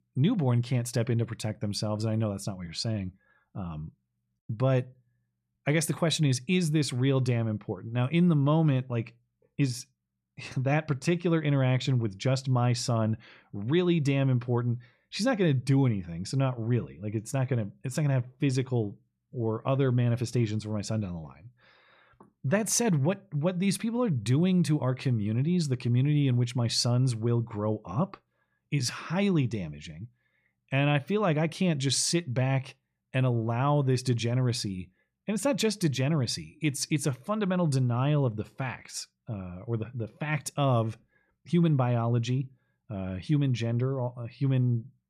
newborn can't step in to protect themselves. And I know that's not what you're saying, um, but I guess the question is, is this real, damn important? Now, in the moment, like is that particular interaction with just my son really damn important. She's not going to do anything, so not really. Like it's not going to it's not going to have physical or other manifestations for my son down the line. That said, what what these people are doing to our communities, the community in which my sons will grow up is highly damaging, and I feel like I can't just sit back and allow this degeneracy. And it's not just degeneracy. It's it's a fundamental denial of the facts. Uh, or the, the fact of human biology, uh, human gender, uh, human